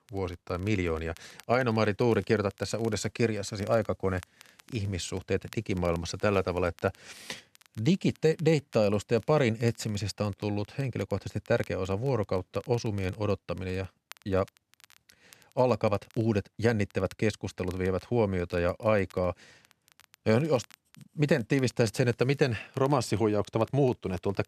vuosittain miljoonia. Aino-Mari Tuuri kirjoittaa tässä uudessa kirjassasi Aikakone ihmissuhteet digimaailmassa tällä tavalla, että digideittailusta ja parin etsimisestä on tullut henkilökohtaisesti tärkeä osa vuorokautta osumien odottaminen ja, ja alkavat uudet jännittävät keskustelut vievät huomiota ja aikaa. Ja jos, miten tiivistäisit sen, että miten romanssihuijaukset ovat muuttuneet tuolta